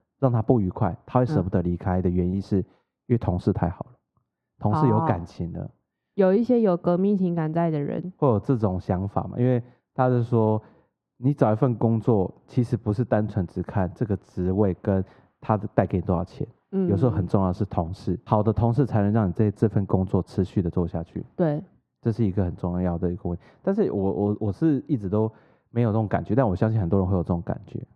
让他不愉快，他会舍不得离开的原因是、嗯、因为同事太好了。同事有感情的好好，有一些有革命情感在的人，会有这种想法嘛？因为他是说，你找一份工作，其实不是单纯只看这个职位跟他的带给你多少钱，嗯，有时候很重要的是同事，好的同事才能让你在这份工作持续的做下去。对，这是一个很重要的一个问题。但是我，我我我是一直都没有这种感觉，但我相信很多人会有这种感觉。嗯嗯